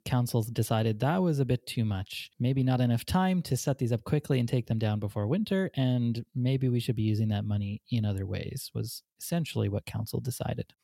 councils decided that was a bit too much. Maybe not enough time to set these up quickly and take them down before winter. And maybe we should be using that money in other ways, was essentially what council decided.